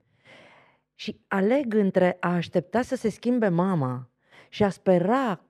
și aleg între a aștepta să se schimbe mama și a spera